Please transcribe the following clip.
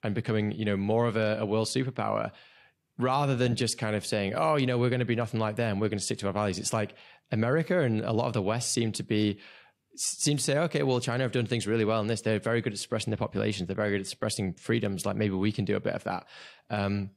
and becoming you know more of a, a world superpower, rather than just kind of saying oh you know we're going to be nothing like them, we're going to stick to our values. It's like America and a lot of the West seem to be seem to say okay, well China have done things really well in this. They're very good at suppressing their populations. They're very good at suppressing freedoms. Like maybe we can do a bit of that. Um,